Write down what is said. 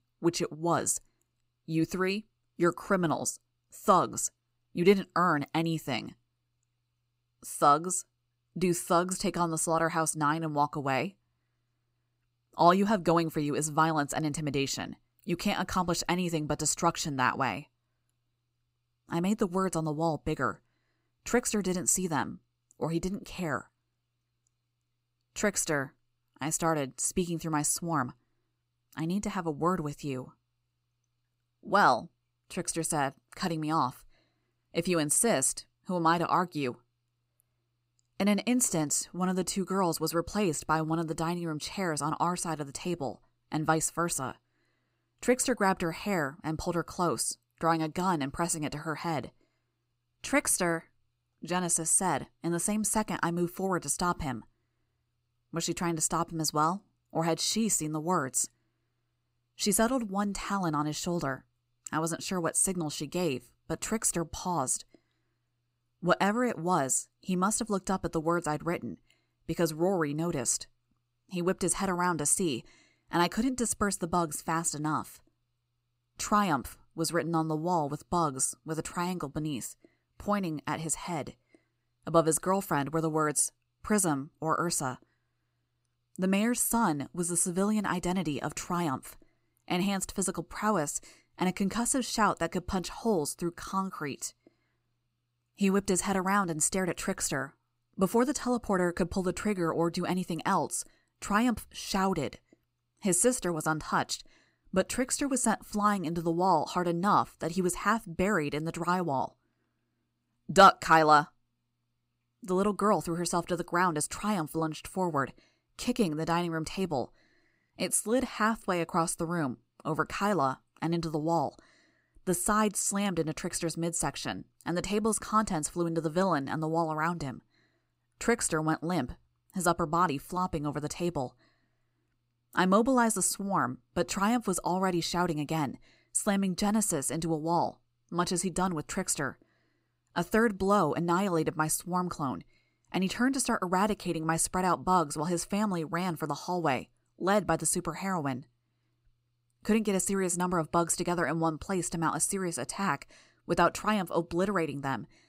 which it was you three you're criminals, thugs. You didn't earn anything. Thugs? Do thugs take on the Slaughterhouse 9 and walk away? All you have going for you is violence and intimidation. You can't accomplish anything but destruction that way. I made the words on the wall bigger. Trickster didn't see them, or he didn't care. Trickster, I started, speaking through my swarm. I need to have a word with you. Well, Trickster said, cutting me off. If you insist, who am I to argue? In an instant, one of the two girls was replaced by one of the dining room chairs on our side of the table, and vice versa. Trickster grabbed her hair and pulled her close, drawing a gun and pressing it to her head. Trickster! Genesis said, in the same second, I moved forward to stop him. Was she trying to stop him as well, or had she seen the words? She settled one talon on his shoulder. I wasn't sure what signal she gave, but Trickster paused. Whatever it was, he must have looked up at the words I'd written, because Rory noticed. He whipped his head around to see, and I couldn't disperse the bugs fast enough. Triumph was written on the wall with bugs with a triangle beneath, pointing at his head. Above his girlfriend were the words Prism or Ursa. The mayor's son was the civilian identity of Triumph. Enhanced physical prowess. And a concussive shout that could punch holes through concrete. He whipped his head around and stared at Trickster. Before the teleporter could pull the trigger or do anything else, Triumph shouted. His sister was untouched, but Trickster was sent flying into the wall hard enough that he was half buried in the drywall. Duck, Kyla! The little girl threw herself to the ground as Triumph lunged forward, kicking the dining room table. It slid halfway across the room, over Kyla. And into the wall. The side slammed into Trickster's midsection, and the table's contents flew into the villain and the wall around him. Trickster went limp, his upper body flopping over the table. I mobilized the swarm, but Triumph was already shouting again, slamming Genesis into a wall, much as he'd done with Trickster. A third blow annihilated my swarm clone, and he turned to start eradicating my spread out bugs while his family ran for the hallway, led by the superheroine. Couldn't get a serious number of bugs together in one place to mount a serious attack without Triumph obliterating them,